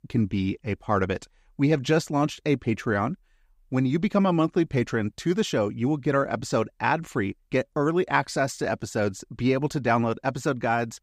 can be a part of it? We have just launched a Patreon. When you become a monthly patron to the show, you will get our episode ad free, get early access to episodes, be able to download episode guides,